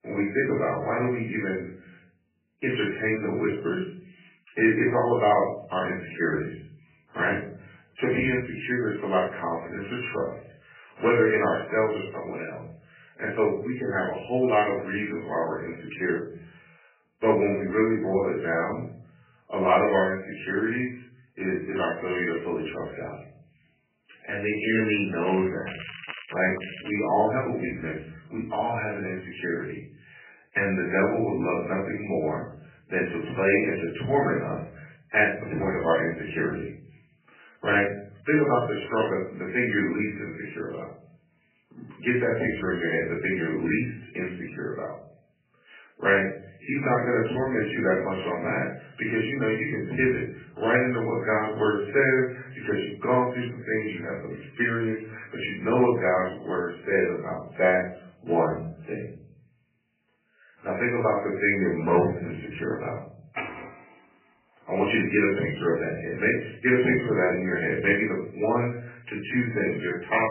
when we think about why do we even entertain the whispers it, it's all about our insecurities right to be insecure is to lack confidence or trust whether in ourselves or someone else and so we can have a whole lot of reasons why we're insecure but when we really boil it down a lot of our insecurities is is our failure to fully trust god and the enemy knows that right we all have a weakness we all have an insecurity and the devil would love nothing more than to play and to torment us at the point of our insecurity right think about the strong the, the thing you're least insecure about get that picture in your head the thing you're least insecure about right He's not gonna to torment you that much on that because you know you can pivot right into what God's word says because you've gone through some things you have some experience but you know what God's word says about that one thing. Now think about the thing you're most insecure about. I want you to get a picture of that head, maybe get a picture of that in your head. Maybe the one to two things, your top